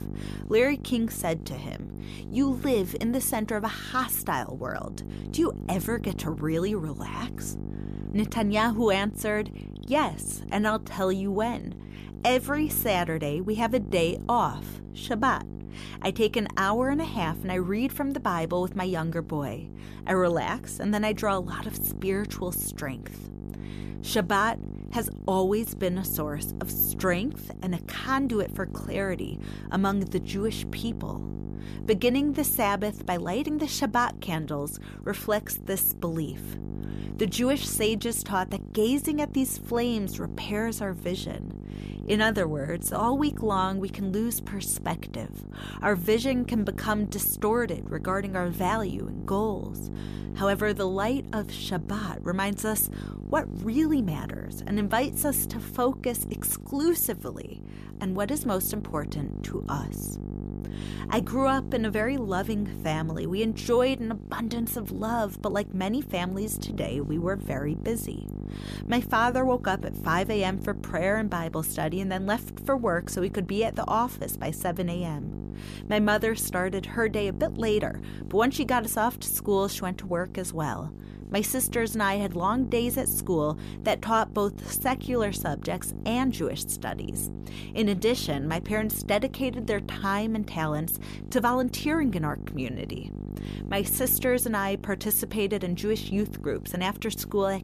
Larry King said to him, You live in the center of a hostile world. Do you ever get to really relax? Netanyahu answered, Yes, and I'll tell you when. Every Saturday, we have a day off, Shabbat. I take an hour and a half, and I read from the Bible with my younger boy. I relax, and then I draw a lot of spiritual strength. Shabbat has always been a source of strength and a conduit for clarity among the Jewish people. Beginning the Sabbath by lighting the Shabbat candles reflects this belief. The Jewish sages taught that gazing at these flames repairs our vision. In other words, all week long we can lose perspective. Our vision can become distorted regarding our value and goals. However, the light of Shabbat reminds us. What really matters and invites us to focus exclusively on what is most important to us. I grew up in a very loving family. We enjoyed an abundance of love, but like many families today, we were very busy. My father woke up at 5 a.m. for prayer and Bible study and then left for work so he could be at the office by 7 a.m. My mother started her day a bit later, but when she got us off to school, she went to work as well. My sisters and I had long days at school that taught both secular subjects and Jewish studies. In addition, my parents dedicated their time and talents to volunteering in our community. My sisters and I participated in Jewish youth groups and after school